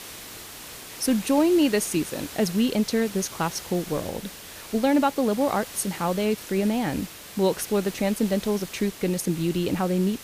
So, join me this season as we enter this classical world. We'll learn about the liberal arts and how they free a man. We'll explore the transcendentals of truth, goodness, and beauty and how they meet